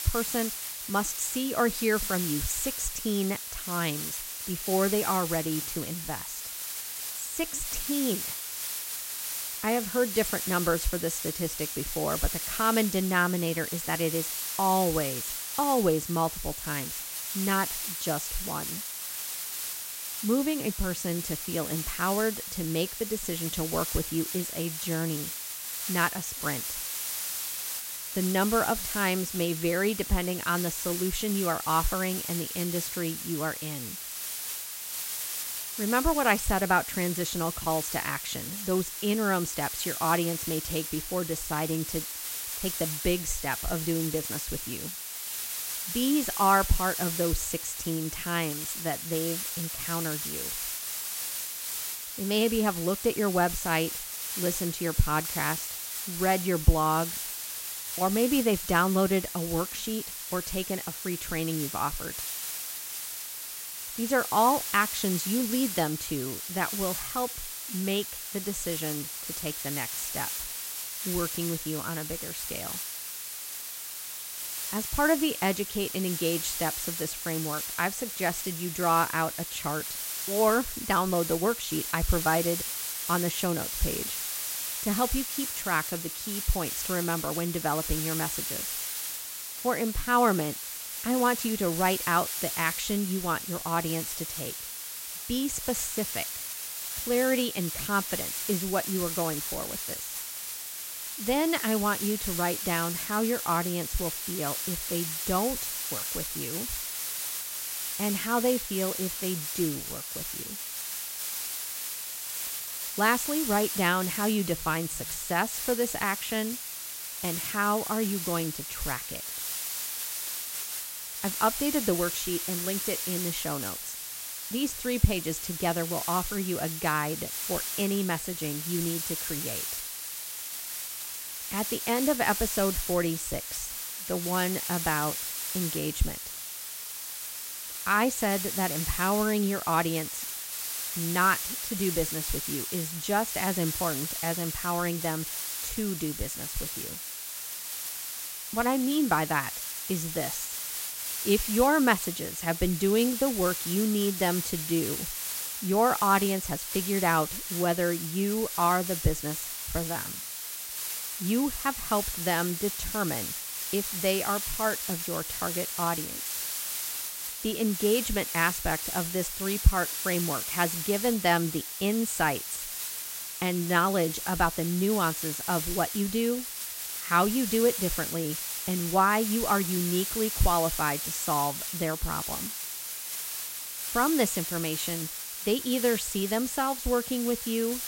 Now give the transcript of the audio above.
person must see or hear from you 16 times before they are ready to invest. 16! I have heard different numbers for this statistic before, but the common denominator is that it is always, always multiple times, not just one. Moving a person to feel empowered to make the decision to work with you is a journey, not a sprint. The number of times may vary depending on the solution you are offering and the industry you are in. Remember what I said about transitional calls to action, those interim steps your audience may take before deciding to take the big step of doing business with you. These are part of those 16 times that they've encountered you. They maybe have looked at your website, listened to your podcast, read your blogs, or maybe they've downloaded a worksheet or taken a free training you've offered. These are all actions you lead them to that will help make the decision to take the next step, working with you on a bigger scale. As part of the educate and engage steps of this framework, I've suggested you draw out a chart or download the worksheet I provided on the show notes page to help you keep track of the key points to remember when developing your messages. For empowerment, I want you to write out the action you want your audience to take. Be specific. Clarity and confidence is what you are going for with this. Then I want you to write down how your audience will feel if they don't work with you and how they feel if they do work with you. Lastly, write down how you define success for this action and how are you going to track it. I've updated the worksheet and linked it in the show notes. These three pages together will offer you a guide for any messaging you need to create. At the end of episode 46, the one about engagement, I said that empowering your audience not to do business with you is just as important as empowering them to do business with you. What I mean by that is this if your messages have been doing the work you need them to do, your audience has figured out whether you are the business for them. You have helped them determine if they are part of your target audience. The engagement aspect of this three part framework has given them the insights and knowledge about the nuances of what you do, how you do it differently, and why you are uniquely qualified to solve their problem. From this information, they either see themselves working with you